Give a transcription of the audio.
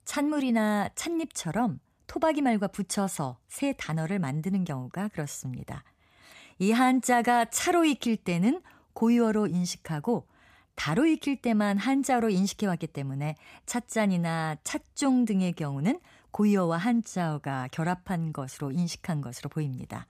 찬물이나 찻잎처럼 토박이말과 붙여서 새 단어를 만드는 경우가 그렇습니다. 이 한자가 차로 읽힐 때는 고유어로 인식하고 가로 익힐 때만 한자로 인식해왔기 때문에 찻잔이나 찻종 등의 경우는 고어와 한자어가 결합한 것으로 인식한 것으로 보입니다.